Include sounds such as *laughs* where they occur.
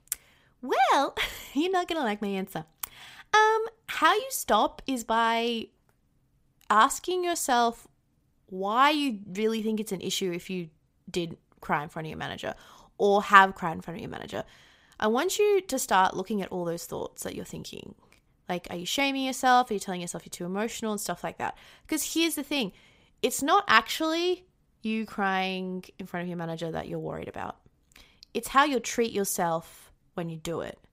Well, *laughs* you're not gonna like my answer. Um, how you stop is by asking yourself why you really think it's an issue if you did cry in front of your manager or have cried in front of your manager i want you to start looking at all those thoughts that you're thinking like are you shaming yourself are you telling yourself you're too emotional and stuff like that because here's the thing it's not actually you crying in front of your manager that you're worried about it's how you treat yourself when you do it